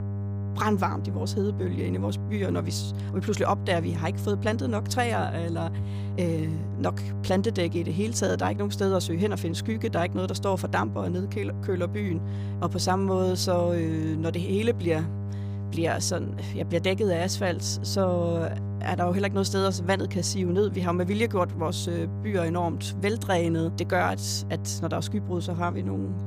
brændt i vores hedebølge inde i vores byer, når vi, og vi pludselig opdager, at vi har ikke fået plantet nok træer eller øh, nok plantedække i det hele taget. Der er ikke nogen sted at søge hen og finde skygge, der er ikke noget, der står for damper og nedkøler byen. Og på samme måde, så øh, når det hele bliver, bliver, sådan, ja, bliver dækket af asfalt, så er der jo heller ikke noget sted så vandet kan sive ned. Vi har jo med vilje gjort vores byer enormt veldrænet. Det gør, at, at når der er skybrud, så har vi nogle,